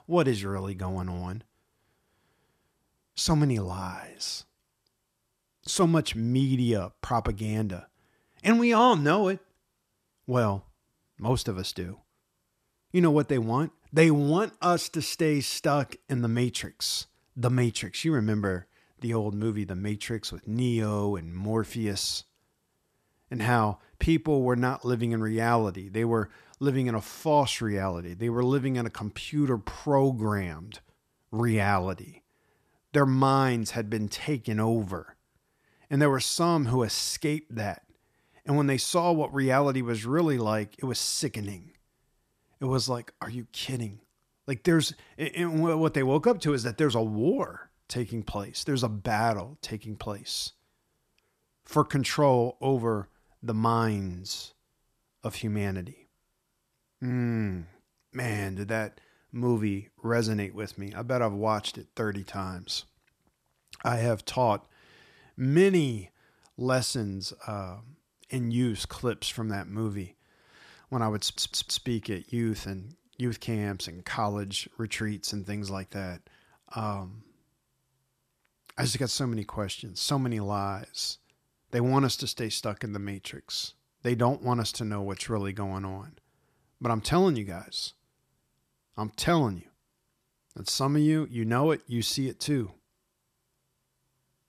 What is really going on? So many lies. So much media propaganda. And we all know it. Well, most of us do. You know what they want? They want us to stay stuck in the Matrix. The Matrix. You remember the old movie The Matrix with Neo and Morpheus and how people were not living in reality they were living in a false reality they were living in a computer programmed reality their minds had been taken over and there were some who escaped that and when they saw what reality was really like it was sickening it was like are you kidding like there's and what they woke up to is that there's a war taking place there's a battle taking place for control over the minds of humanity. Mm, man, did that movie resonate with me? I bet I've watched it thirty times. I have taught many lessons and uh, used clips from that movie when I would speak at youth and youth camps and college retreats and things like that. Um, I just got so many questions, so many lies. They want us to stay stuck in the matrix they don't want us to know what's really going on but i'm telling you guys i'm telling you that some of you you know it you see it too